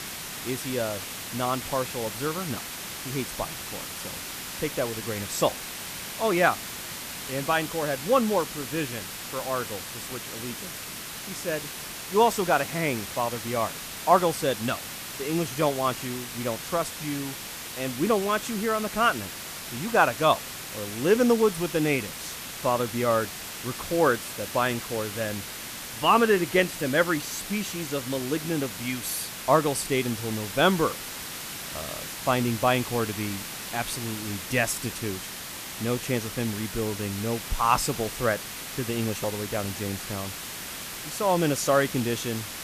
Is he a non partial observer? No. He hates Byencor, so take that with a grain of salt. Oh, yeah. And Byencor had one more provision for Argyll to switch allegiance. He said, You also got to hang Father Biard. Argyll said, No. The English don't want you. We don't trust you. And we don't want you here on the continent so you gotta go or live in the woods with the natives father biard records that bainkor then vomited against him every species of malignant abuse. argyll stayed until november uh, finding bainkor to be absolutely destitute no chance of him rebuilding no possible threat to the english all the way down in jamestown he saw him in a sorry condition